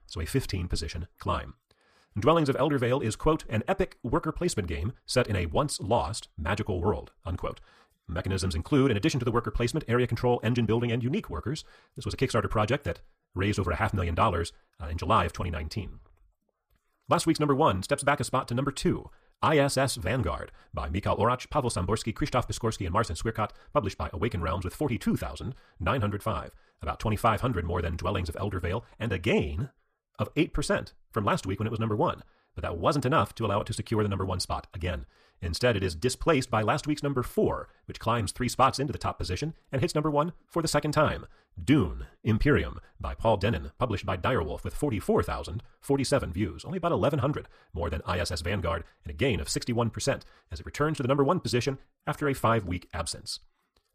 so a 15 position climb. Dwellings of Eldervale is, quote, an epic worker placement game set in a once lost magical world, unquote. Mechanisms include, in addition to the worker placement, area control, engine building, and unique workers. This was a Kickstarter project that raised over a half million dollars in July of 2019. Last week's number one steps back a spot to number two, ISS Vanguard, by Mikhail Oroch, Pavel Samborsky, Krzysztof Piskorski, and Marcin Swierkot, published by Awaken Realms, with 42,905, about 2,500 more than Dwellings of Eldervale, and a gain of 8% from last week when it was number one. But that wasn't enough to allow it to secure the number one spot again. Instead, it is displaced by last week's number four, which climbs three spots into the top position and hits number one for the second time Dune Imperium by Paul Denon, published by Direwolf with 44,047 views, only about 1,100 more than ISS Vanguard, and a gain of 61% as it returns to the number one position after a five week absence.